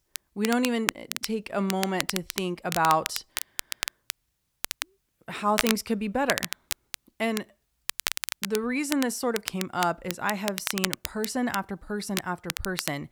We don't even take a moment to think about how things could be better. And the reason this sort of came up is I have seen person after person after person